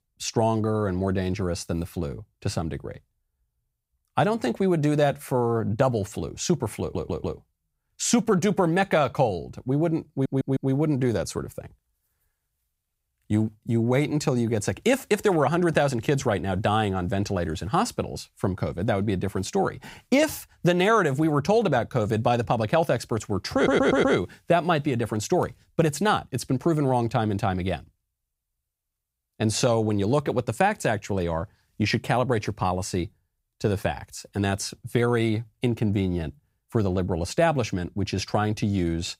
stronger and more dangerous than the flu to some degree. I don't think we would do that for double flu, super flu, super duper mecca cold. We wouldn't we wouldn't do that sort of thing. You, you wait until you get sick. If, if there were 100,000 kids right now dying on ventilators in hospitals from COVID, that would be a different story. If the narrative we were told about COVID by the public health experts were true, that might be a different story. But it's not. It's been proven wrong time and time again. And so when you look at what the facts actually are, you should calibrate your policy to the facts. And that's very inconvenient for the liberal establishment, which is trying to use